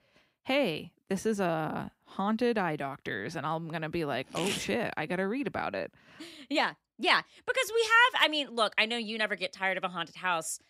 "Hey, this is a haunted eye doctor's," and I'm gonna be like, "Oh shit, I gotta read about it." Yeah, yeah, because we have. I mean, look, I know you never get tired of a haunted house